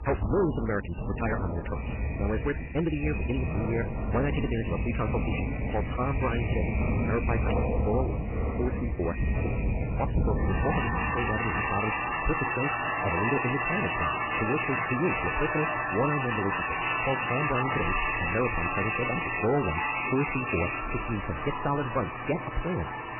help millions of americans retire on their terms now as we're at the end of the year beginning of a new year why not take advantage of our free consultation call tom bryan today ameriprise financial 401-434- 1510 offices located 400 massoiet Avenue in East Providence put the strength of a leader in retirement planning to work for, for you through a personal one-on-one relationship call Tom Bryan today Ameriprise Financial Advisors 401-434-1510 get solid advice get a plan